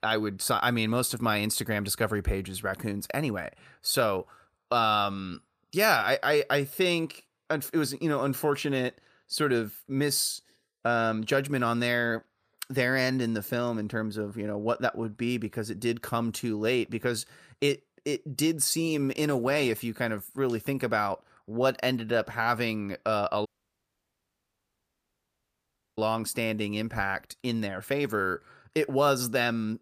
i would i mean most of my instagram discovery pages raccoons anyway so um, yeah I, I I think it was you know unfortunate sort of mis- um, judgment on their their end in the film in terms of you know what that would be because it did come too late because it it did seem in a way if you kind of really think about what ended up having a, a longstanding impact in their favor it was them